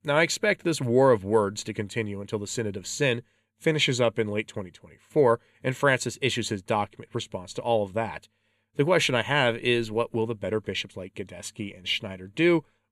Now, I expect this war of words to continue until the Synod of Sin finishes up in late 2024, and Francis issues his document response to all of that. The question I have is What will the better bishops like Gadeski and Schneider do